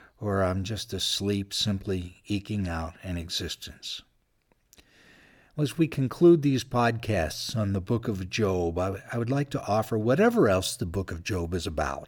or I'm just asleep, simply eking out an existence. As we conclude these podcasts on the book of Job, I, w- I would like to offer whatever else the book of Job is